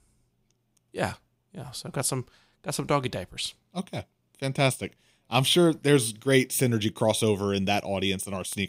yeah. Yeah, so I've got some got some doggy diapers. Okay. Fantastic. I'm sure there's great synergy crossover in that audience and our